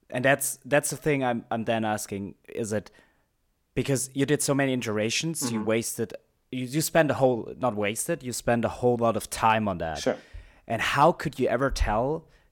And that's that's the thing I'm I'm then asking, is it because you did so many iterations, mm-hmm. you wasted you you spend a whole not wasted, you spend a whole lot of time on that. Sure. And how could you ever tell